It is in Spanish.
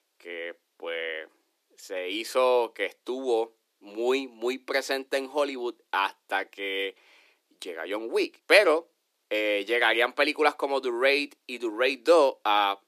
que pues se hizo que estuvo muy muy presente en Hollywood hasta que llega John Wick pero eh, llegarían películas como The Raid y The Raid 2 a